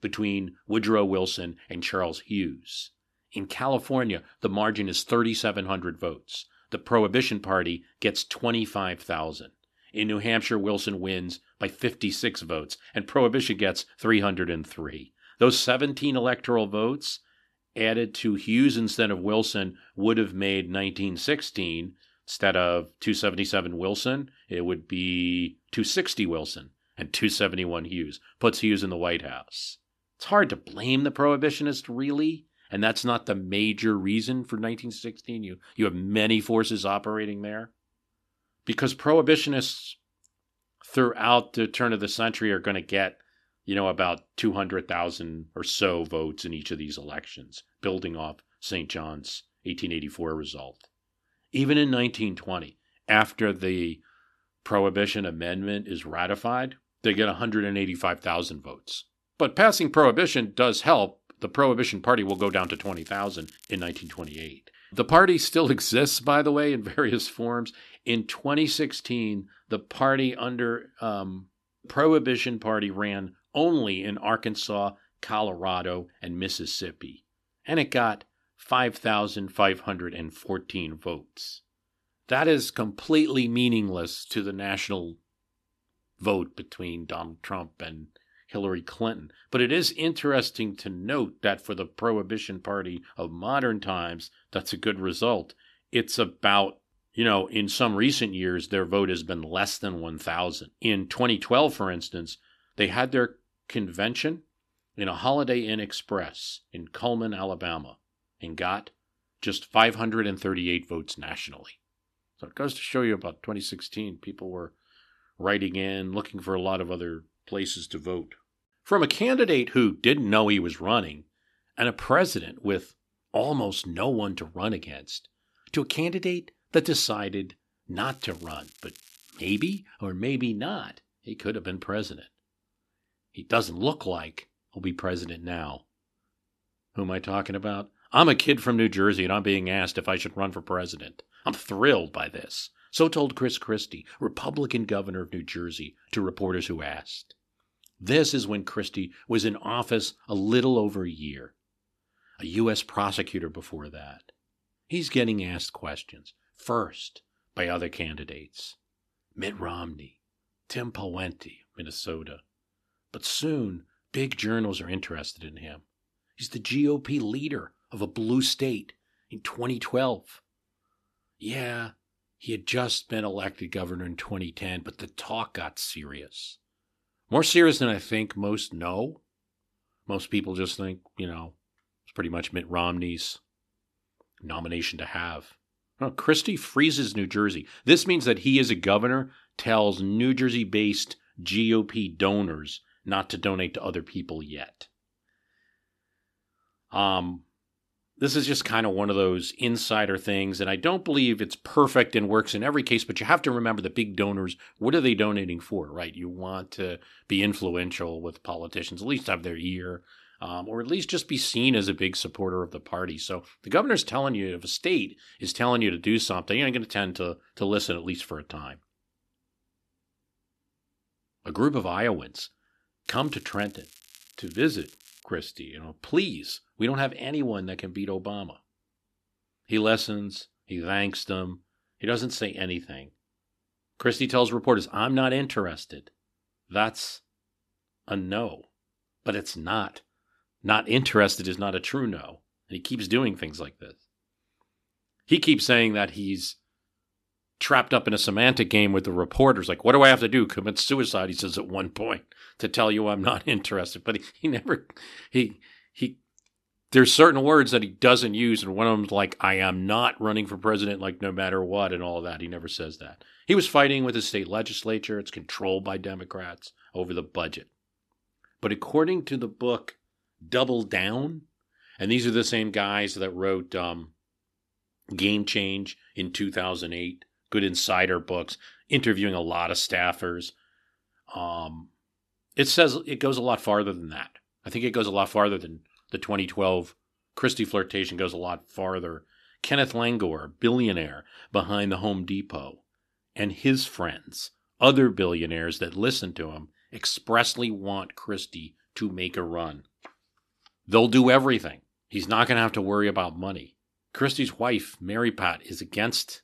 between Woodrow Wilson and Charles Hughes. In California the margin is 3700 votes. The prohibition party gets 25000. In New Hampshire Wilson wins by 56 votes and prohibition gets 303. Those 17 electoral votes added to Hughes instead of Wilson would have made 1916 Instead of two hundred seventy seven Wilson, it would be two hundred sixty Wilson and two hundred seventy one Hughes puts Hughes in the White House. It's hard to blame the prohibitionist really, and that's not the major reason for nineteen sixteen. You you have many forces operating there. Because prohibitionists throughout the turn of the century are gonna get, you know, about two hundred thousand or so votes in each of these elections, building off Saint John's eighteen eighty four result even in 1920 after the prohibition amendment is ratified they get 185000 votes but passing prohibition does help the prohibition party will go down to 20000 in 1928 the party still exists by the way in various forms in 2016 the party under um, prohibition party ran only in arkansas colorado and mississippi and it got 5,514 votes. That is completely meaningless to the national vote between Donald Trump and Hillary Clinton. But it is interesting to note that for the Prohibition Party of modern times, that's a good result. It's about, you know, in some recent years, their vote has been less than 1,000. In 2012, for instance, they had their convention in a Holiday Inn Express in Coleman, Alabama. And got just 538 votes nationally. So it goes to show you about 2016, people were writing in, looking for a lot of other places to vote. From a candidate who didn't know he was running, and a president with almost no one to run against, to a candidate that decided not to run, but maybe or maybe not, he could have been president. He doesn't look like he'll be president now. Who am I talking about? I'm a kid from New Jersey and I'm being asked if I should run for president. I'm thrilled by this," so told Chris Christie, Republican governor of New Jersey, to reporters who asked. This is when Christie was in office a little over a year, a US prosecutor before that. He's getting asked questions first by other candidates, Mitt Romney, Tim Pawlenty, Minnesota, but soon big journals are interested in him. He's the GOP leader of a blue state in 2012. Yeah, he had just been elected governor in 2010, but the talk got serious. More serious than I think most know. Most people just think, you know, it's pretty much Mitt Romney's nomination to have. You know, Christie freezes New Jersey. This means that he, as a governor, tells New Jersey based GOP donors not to donate to other people yet. Um, this is just kind of one of those insider things, and I don't believe it's perfect and works in every case. But you have to remember the big donors. What are they donating for, right? You want to be influential with politicians, at least have their ear, um, or at least just be seen as a big supporter of the party. So the governor's telling you if a state is telling you to do something, you're going to tend to to listen at least for a time. A group of Iowans come to Trenton to visit. Christie, you know, please, we don't have anyone that can beat Obama. He listens. He thanks them. He doesn't say anything. Christie tells reporters, I'm not interested. That's a no. But it's not. Not interested is not a true no. And he keeps doing things like this. He keeps saying that he's. Trapped up in a semantic game with the reporters, like, what do I have to do? Commit suicide, he says at one point to tell you I'm not interested. But he, he never, he, he, there's certain words that he doesn't use. And one of them's is like, I am not running for president, like, no matter what, and all of that. He never says that. He was fighting with the state legislature. It's controlled by Democrats over the budget. But according to the book Double Down, and these are the same guys that wrote um, Game Change in 2008. Good insider books, interviewing a lot of staffers. Um, it says it goes a lot farther than that. I think it goes a lot farther than the 2012 Christie flirtation goes a lot farther. Kenneth Langor, billionaire behind the Home Depot, and his friends, other billionaires that listen to him, expressly want Christie to make a run. They'll do everything. He's not going to have to worry about money. Christie's wife, Mary Pat, is against